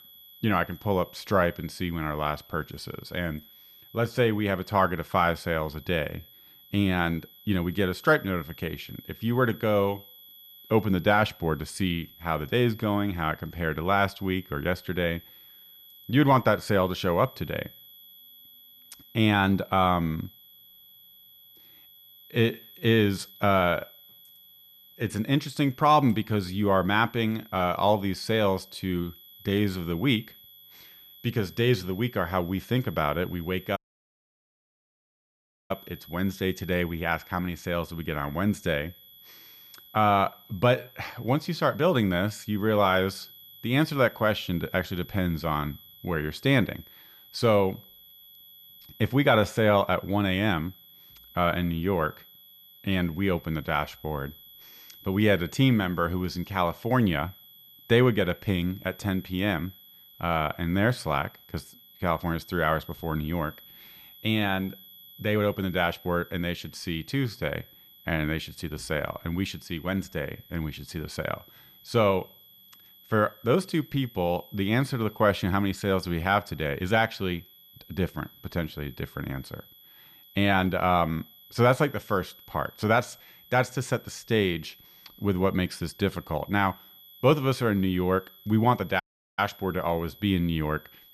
you know I can pull up Stripe and see when our last purchases. And let's say we have a target of 5 sales a day and you know we get a Stripe notification. If you were to go open the dashboard to see how the day is going how it compared to last week or yesterday you'd want that sale to show up today and um, it is uh, it's an interesting problem because you are mapping uh, all of these sales to days of the week because days of the week are how we think about it we wake up it's wednesday today we ask how many sales did we get on wednesday uh, but once you start building this, you realize the answer to that question actually depends on where you're standing. So, if we got a sale at 1 a.m. Uh, in New York and we opened the dashboard, but we had a team member who was in California, they would get a ping at 10 p.m. Uh, in their Slack because California is three hours before New York and they would open the dashboard and they should see Tuesday and they should see the sale and we should see wednesday and we should see the sale so for those two people the answer to the question how many sales do we have today is actually a different potentially a different answer and um, so that's like the first part so that's that's to set the stage with what makes this difficult now both of us are in new york we want the dashboard to always be in new york